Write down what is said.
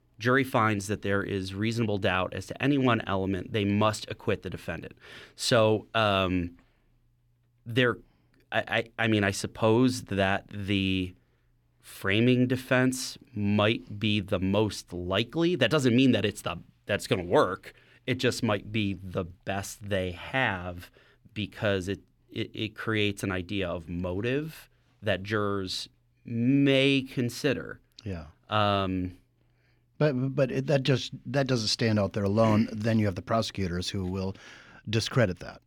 jury finds that there is reasonable doubt as to any one element, they must acquit the defendant. So, um, there, I, I, I, mean, I suppose that the framing defense might be the most likely. That doesn't mean that it's the that's going to work. It just might be the best they have, because it, it it creates an idea of motive that jurors may consider. Yeah. Um, but but it, that just that doesn't stand out there alone. Then you have the prosecutors who will discredit that